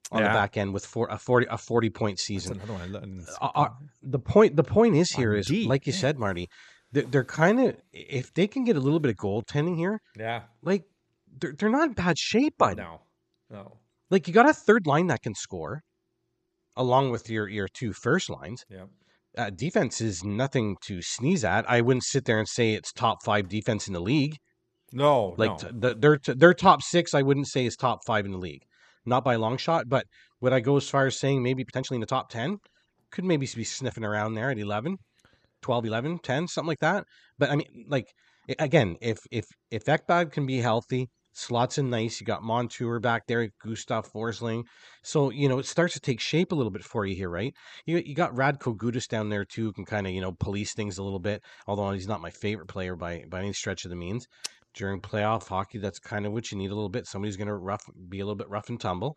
on yeah. the back end with four, a forty-point a 40 season. I uh, our, the point. The point is here I'm is deep. like you yeah. said, Marty they're kind of if they can get a little bit of goaltending here yeah like they're they're not in bad shape by now no like you got a third line that can score along with your your two first lines yeah uh, defense is nothing to sneeze at I wouldn't sit there and say it's top five defense in the league no like no. T- the, their, t- their top six I wouldn't say is top five in the league not by a long shot but would I go as far as saying maybe potentially in the top 10 could maybe be sniffing around there at 11. 12 11 10 something like that but i mean like it, again if if if Ekbag can be healthy slots in nice you got montour back there gustav Forsling. so you know it starts to take shape a little bit for you here right you, you got radko gudus down there too can kind of you know police things a little bit although he's not my favorite player by by any stretch of the means during playoff hockey that's kind of what you need a little bit somebody's going to rough be a little bit rough and tumble